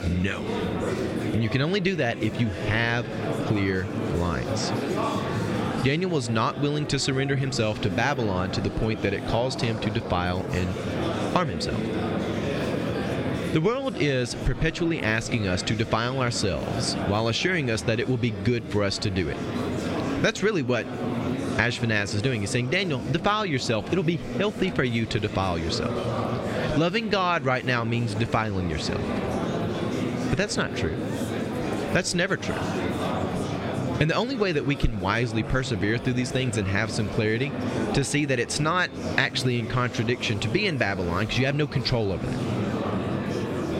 no. And you can only do that if you have clear lines. Daniel was not willing to surrender himself to Babylon to the point that it caused him to defile and harm himself. The world is perpetually asking us to defile ourselves while assuring us that it will be good for us to do it. That's really what. Ashfinaz is doing is saying, Daniel, defile yourself. It'll be healthy for you to defile yourself. Loving God right now means defiling yourself. But that's not true. That's never true. And the only way that we can wisely persevere through these things and have some clarity to see that it's not actually in contradiction to be in Babylon, because you have no control over that.